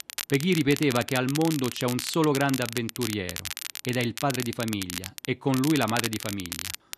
Peggy ripeteva che al mondo c'è un solo grande avventuriero, ed è il padre di famiglia, e con lui la madre di famiglia.